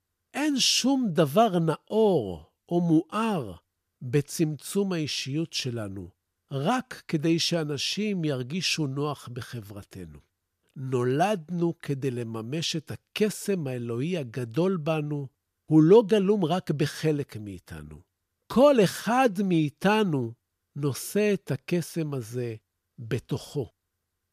אין שום דבר נאור או מואר בצמצום האישיות שלנו, רק כדי שאנשים ירגישו נוח בחברתנו. נולדנו כדי לממש את הקסם האלוהי הגדול בנו, הוא לא גלום רק בחלק מאיתנו. כל אחד מאיתנו נושא את הקסם הזה בתוכו.